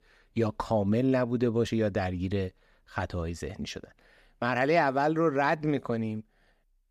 یا کامل نبوده باشه یا درگیر خطاهای ذهنی شده مرحله اول رو رد میکنیم